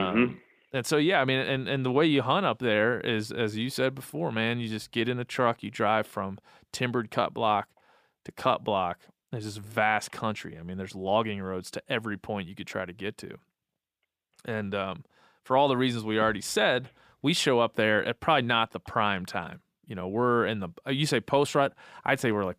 Mm-hmm. Um, and so, yeah, I mean, and, and the way you hunt up there is, as you said before, man, you just get in a truck, you drive from timbered cut block to cut block. There's this vast country. I mean, there's logging roads to every point you could try to get to. And um, for all the reasons we already said, we show up there at probably not the prime time. You know, we're in the, you say post-rut, I'd say we're